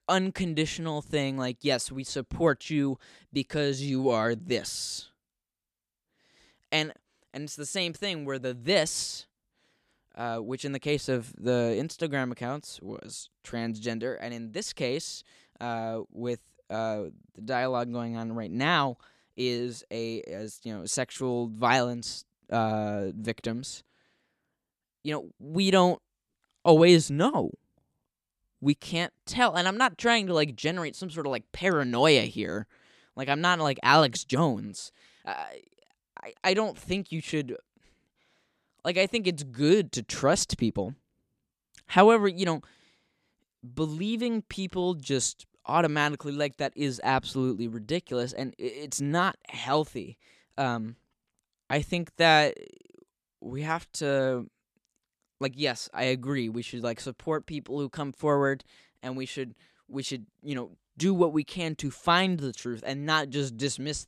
unconditional thing. Like, yes, we support you because you are this, and and it's the same thing where the this, uh, which in the case of the Instagram accounts was transgender, and in this case, uh, with uh, the dialogue going on right now, is a as you know, sexual violence uh, victims. You know, we don't always know we can't tell and i'm not trying to like generate some sort of like paranoia here like i'm not like alex jones I, I i don't think you should like i think it's good to trust people however you know believing people just automatically like that is absolutely ridiculous and it's not healthy um i think that we have to like yes i agree we should like support people who come forward and we should we should you know do what we can to find the truth and not just dismiss